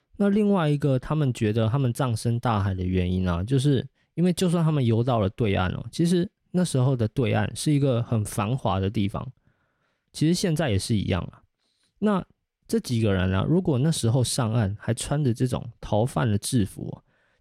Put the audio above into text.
那另外一个，他们觉得他们葬身大海的原因啊，就是因为就算他们游到了对岸哦，其实那时候的对岸是一个很繁华的地方，其实现在也是一样啊。那这几个人啊，如果那时候上岸还穿着这种逃犯的制服、啊。